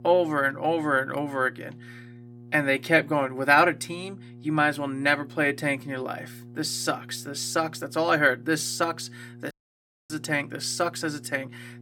over and over and over again. And they kept going, without a team, you might as well never play a tank in your life. This sucks. This sucks. That's all I heard. This sucks. This a tank. This sucks as a tank.